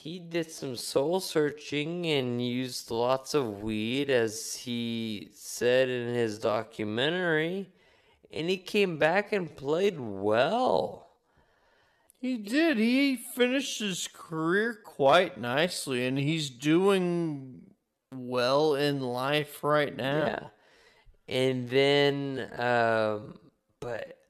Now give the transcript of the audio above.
did some soul searching and used lots of weed, as he said in his documentary, and he came back and played well. He did. He finished his career quite nicely, and he's doing well in life right now. Yeah. And then, um, but